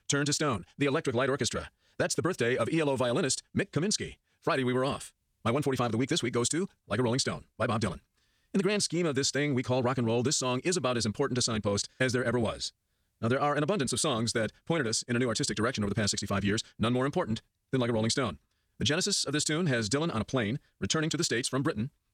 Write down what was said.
Turn to Stone, the Electric Light Orchestra. That's the birthday of ELO violinist Mick Kaminsky. Friday, we were off. My 145 of the week this week goes to Like a Rolling Stone by Bob Dylan. In the grand scheme of this thing we call rock and roll, this song is about as important a signpost as there ever was. Now, there are an abundance of songs that pointed us in a new artistic direction over the past 65 years, none more important than Like a Rolling Stone. The genesis of this tune has Dylan on a plane returning to the States from Britain,